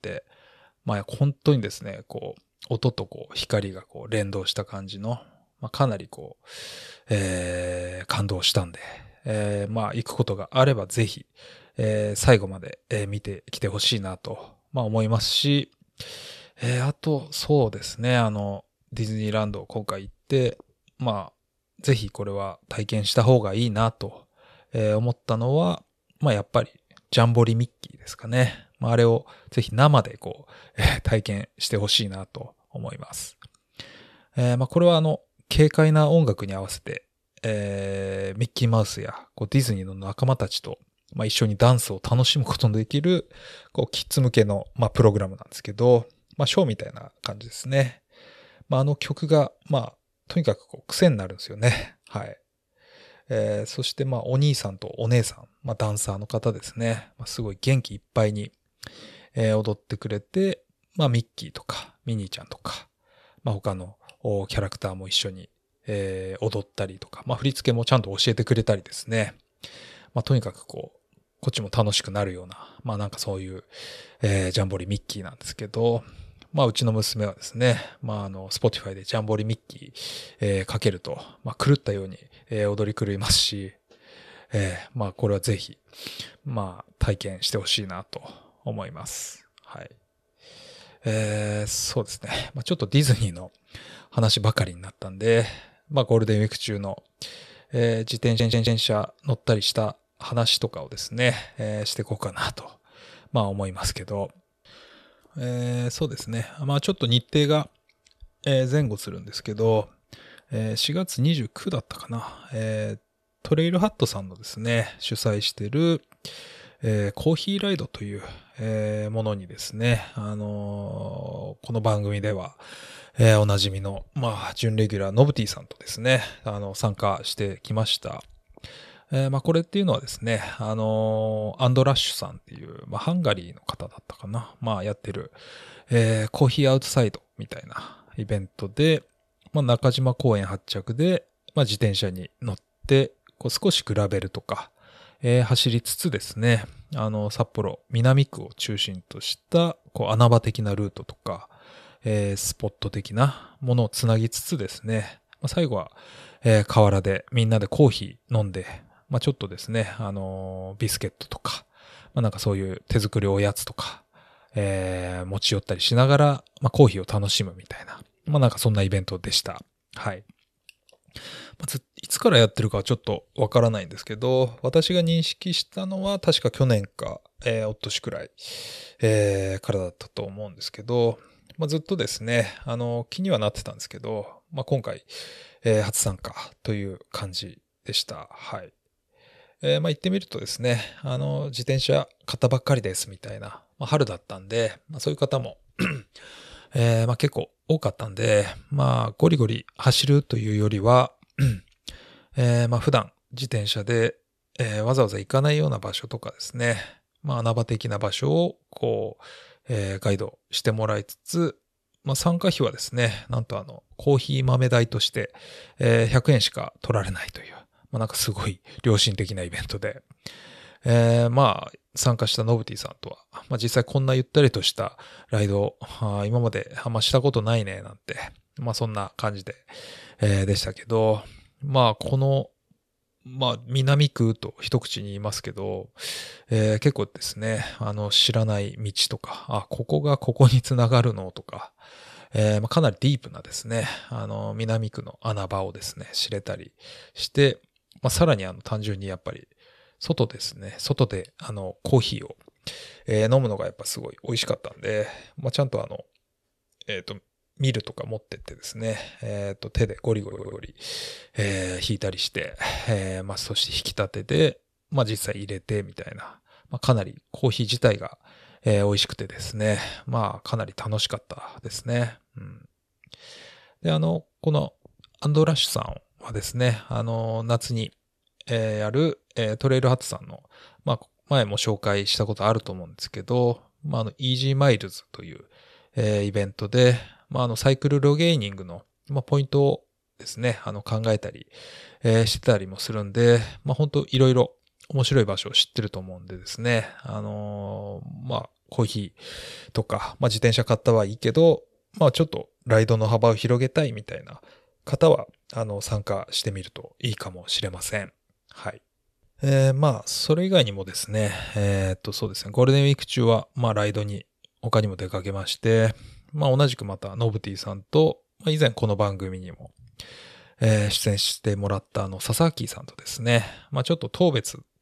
て、本当にですね、音とこう光がこう連動した感じの、かなりこうえ感動したんで。えー、まあ行くことがあればぜひ最後まで見てきてほしいなとまあ思いますしえあとそうですねあのディズニーランドを今回行ってぜひこれは体験した方がいいなと思ったのはまあやっぱりジャンボリミッキーですかねまあ,あれをぜひ生でこうえ体験してほしいなと思いますえまあこれはあの軽快な音楽に合わせてえー、ミッキーマウスやこうディズニーの仲間たちと、まあ、一緒にダンスを楽しむことのできるこうキッズ向けの、まあ、プログラムなんですけど、まあ、ショーみたいな感じですね、まあ、あの曲が、まあ、とにかくこう癖になるんですよねはい、えー、そしてまあお兄さんとお姉さん、まあ、ダンサーの方ですね、まあ、すごい元気いっぱいに、えー、踊ってくれて、まあ、ミッキーとかミニーちゃんとか、まあ、他のキャラクターも一緒にえー、踊ったりとかまあ振り付けもちゃんと教えてくれたりですねまあとにかくこうこっちも楽しくなるようなまあなんかそういうえジャンボリミッキーなんですけどまあうちの娘はですねスポティファイでジャンボリミッキー,えーかけるとまあ狂ったようにえ踊り狂いますしえまあこれはぜひまあ体験してほしいなと思いますはいえーそうですねまあちょっとディズニーの話ばかりになったんでまあ、ゴールデンウィーク中の自転車乗ったりした話とかをですね、していこうかなとまあ思いますけど、そうですね、ちょっと日程が前後するんですけど、4月29日だったかな、トレイルハットさんのですね主催しているーコーヒーライドというものにですね、この番組ではおなじみの、まあ、準レギュラー、ノブティさんとですね、参加してきました。まあ、これっていうのはですね、あの、アンドラッシュさんっていう、ハンガリーの方だったかな、まあ、やってる、コーヒーアウトサイドみたいなイベントで、まあ、中島公園発着で、まあ、自転車に乗って、少しグラベルとか、走りつつですね、あの、札幌、南区を中心とした、こう、穴場的なルートとか、えー、スポット的なものをつなぎつつですね、まあ、最後は、えー、河原でみんなでコーヒー飲んで、まあ、ちょっとですね、あのー、ビスケットとか、まあ、なんかそういう手作りおやつとか、えー、持ち寄ったりしながら、まあ、コーヒーを楽しむみたいな,、まあ、なんかそんなイベントでした、はいまあ、ついつからやってるかはちょっとわからないんですけど私が認識したのは確か去年か、えー、お年くらい、えー、からだったと思うんですけどまあ、ずっとですね、気にはなってたんですけど、今回、初参加という感じでした。行ってみるとですね、自転車買ったばっかりですみたいな、春だったんで、そういう方も えまあ結構多かったんで、ゴリゴリ走るというよりは 、あ普段自転車でえわざわざ行かないような場所とかですね、穴場的な場所を、こう、ガイドしてもらいつつまあ参加費はですねなんとあのコーヒー豆代として100円しか取られないというまあなんかすごい良心的なイベントでえまあ参加したノブティさんとはまあ実際こんなゆったりとしたライドを今までハマしたことないねなんてまあそんな感じででしたけどまあこのまあ南区と一口に言いますけど、結構ですね、あの知らない道とかあ、あここがここにつながるのとか、かなりディープなですね、あの南区の穴場をですね知れたりして、さらにあの単純にやっぱり外ですね、外であのコーヒーをえー飲むのがやっぱすごい美味しかったんで、まあちゃんとあの、えと、見るとか持ってってですね、手でゴリゴリ引いたりして、そして引き立てで実際入れてみたいな、かなりコーヒー自体が美味しくてですね、かなり楽しかったですね。で、あの、このアンドラッシュさんはですね、夏にやるトレイルハットさんの、前も紹介したことあると思うんですけど、イージーマイルズというイベントで、まあ、あのサイクルロゲーニングの、まあ、ポイントをですねあの考えたり、えー、してたりもするんで、まあ、本当いろいろ面白い場所を知ってると思うんでですね、あのーまあ、コーヒーとか、まあ、自転車買ったはいいけど、まあ、ちょっとライドの幅を広げたいみたいな方はあの参加してみるといいかもしれません、はいえーまあ、それ以外にもですね,、えー、っとそうですねゴールデンウィーク中はまあライドに他にも出かけましてまあ、同じくまたノブティさんと以前この番組にも出演してもらったあの佐々木さんとですねまあちょっと東別っ